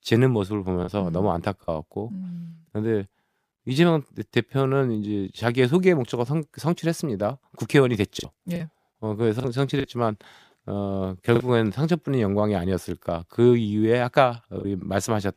쟤는 어, 모습을 보면서 음. 너무 안타까웠고. 그런데 음. 이재명 대표는 이제 자기의 소개의 목적을 성취했습니다. 를 국회의원이 됐죠. 예. 어그 성취했지만. 를어 결국엔 상처뿐인 영광이 아니었을까 그이후에 아까 우리